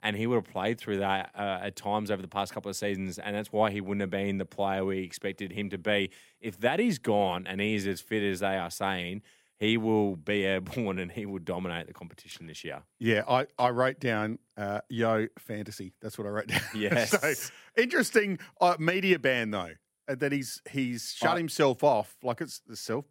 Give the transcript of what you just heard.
And he would have played through that at times over the past couple of seasons. And that's why he wouldn't have been the player we expected him to be. If that is gone and he is as fit as they are saying, he will be airborne and he will dominate the competition this year. Yeah, I, I wrote down, uh, yo, fantasy. That's what I wrote down. Yes. so, interesting uh, media ban, though, that he's he's shut oh. himself off. Like it's the self,